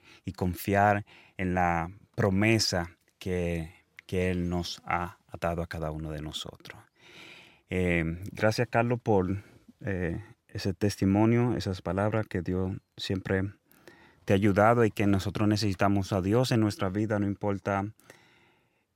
y confiar en la promesa que, que Él nos ha dado a cada uno de nosotros. Eh, gracias, Carlos, por. Eh, ese testimonio, esas palabras que Dios siempre te ha ayudado, y que nosotros necesitamos a Dios en nuestra vida, no importa